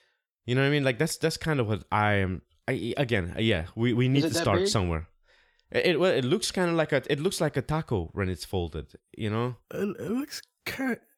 you know what i mean like that's that's kind of what I'm, i am again yeah we, we need to start big? somewhere it it, well, it looks kind of like a, it looks like a taco when it's folded you know it looks kind